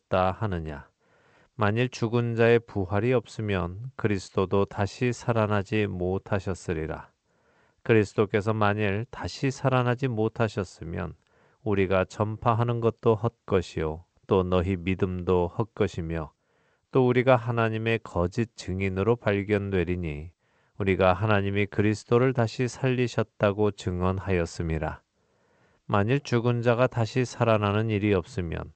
하느냐? 만일 죽은 자의 부활이 없으면 그리스도도 다시 살아나지 못하셨으리라. 그리스도께서 만일 다시 살아나지 못하셨으면, 우리가 전파하는 것도 헛 것이요, 또 너희 믿음도 헛 것이며, 또 우리가 하나님의 거짓 증인으로 발견되리니, 우리가 하나님이 그리스도를 다시 살리셨다고 증언하였습니다. 만일 죽은 자가 다시 살아나는 일이 없으면,